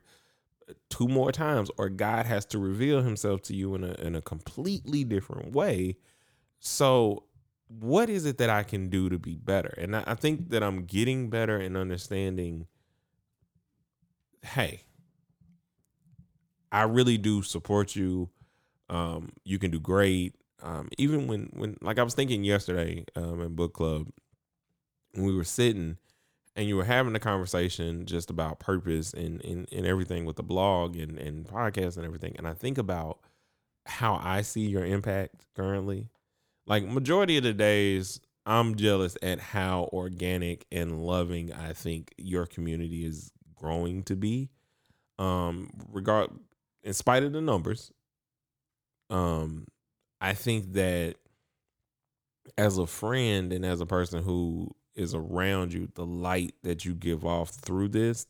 two more times or god has to reveal himself to you in a in a completely different way so what is it that i can do to be better and i, I think that i'm getting better and understanding hey i really do support you um you can do great um even when when like i was thinking yesterday um in book club when we were sitting and you were having a conversation just about purpose and, and, and everything with the blog and, and podcast and everything. And I think about how I see your impact currently, like majority of the days I'm jealous at how organic and loving I think your community is growing to be, um, regard in spite of the numbers. Um, I think that as a friend and as a person who, is around you the light that you give off through this,